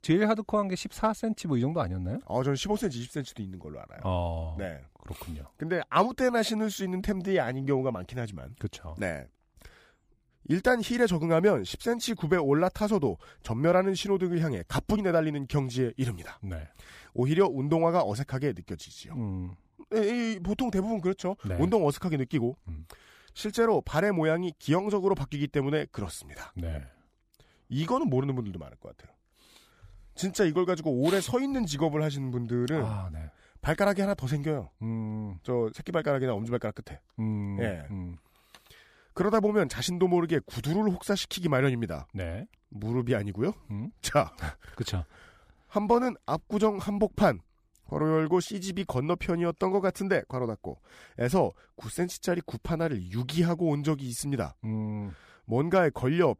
제일 하드코어한 게 14cm 뭐이 정도 아니었나요? 아, 어, 저는 15cm, 20cm도 있는 걸로 알아요. 어... 네. 그렇군요. 근데 아무 때나 신을 수 있는 템들이 아닌 경우가 많긴 하지만. 그렇 네. 일단 힐에 적응하면 10cm 굽에 올라타서도 전멸하는 신호등을 향해 가뿐히 내달리는 경지에 이릅니다. 네. 오히려 운동화가 어색하게 느껴지지요. 음. 보통 대부분 그렇죠. 네. 운동 어색하게 느끼고 음. 실제로 발의 모양이 기형적으로 바뀌기 때문에 그렇습니다. 네. 이거는 모르는 분들도 많을 것 같아요. 진짜 이걸 가지고 오래 서 있는 직업을 하시는 분들은. 아, 네. 발가락이 하나 더 생겨요. 음. 저 새끼 발가락이나 엄지 발가락 끝에. 음. 예. 음. 그러다 보면 자신도 모르게 구두를 혹사시키기 마련입니다. 네. 무릎이 아니고요 음. 자. 그쵸. 한 번은 압구정 한복판, 괄호 열고 CGB 건너편이었던 것 같은데, 괄호 닫고, 에서 9cm짜리 굽 하나를 유기하고 온 적이 있습니다. 음. 뭔가에 걸려